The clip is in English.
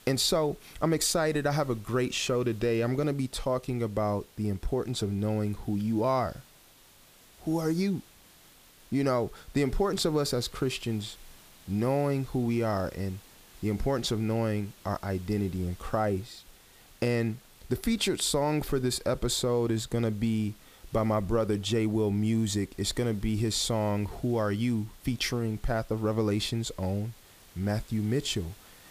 And so I'm excited. I have a great show today. I'm going to be talking about the importance of knowing who you are. Who are you? You know, the importance of us as Christians knowing who we are and the importance of knowing our identity in Christ. And the featured song for this episode is going to be. By my brother Jay Will Music. It's gonna be his song, Who Are You, featuring Path of Revelations own Matthew Mitchell.